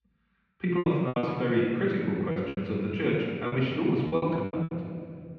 People often ask very critical questions of the church, and we should always welcome that.